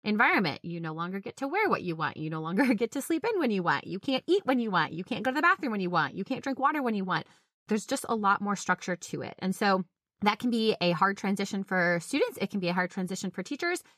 environment. You no longer get to wear what you want. You no longer get to sleep in when you want. You can't eat when you want. You can't go to the bathroom when you want. You can't drink water when you want. There's just a lot more structure to it. And so that can be a hard transition for students. It can be a hard transition for teachers.